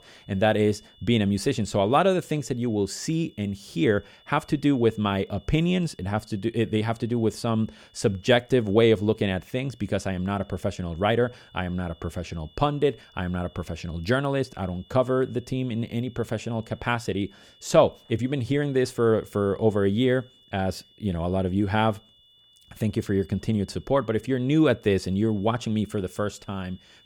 and that is being a musician. So, a lot of the things that you will see and hear have to do with my opinions. It has to do; they have to do with some subjective way of looking at things. Because I am not a professional writer. I am not a professional pundit. I am not a professional journalist. I don't cover the team in any professional capacity. So, if you've been hearing this for for over a year, as you know a lot of you have thank you for your continued support but if you're new at this and you're watching me for the first time